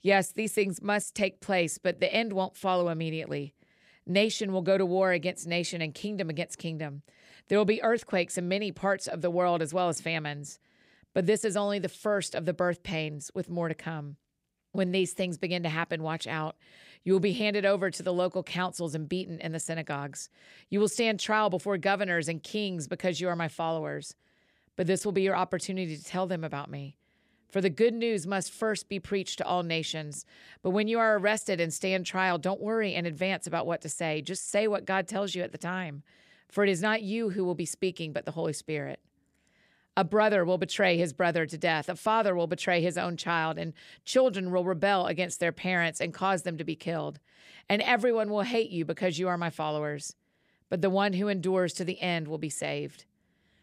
Yes, these things must take place, but the end won't follow immediately. Nation will go to war against nation and kingdom against kingdom. There will be earthquakes in many parts of the world as well as famines. But this is only the first of the birth pains with more to come. When these things begin to happen, watch out. You will be handed over to the local councils and beaten in the synagogues. You will stand trial before governors and kings because you are my followers. But this will be your opportunity to tell them about me. For the good news must first be preached to all nations. But when you are arrested and stand trial, don't worry in advance about what to say. Just say what God tells you at the time. For it is not you who will be speaking, but the Holy Spirit. A brother will betray his brother to death. A father will betray his own child. And children will rebel against their parents and cause them to be killed. And everyone will hate you because you are my followers. But the one who endures to the end will be saved.